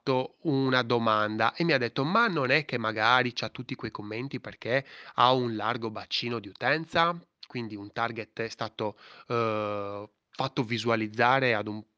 una domanda e mi ha detto, ma non è che magari ha tutti quei commenti perché ha un largo bacino di utenza, quindi un target è stato eh, fatto visualizzare ad un,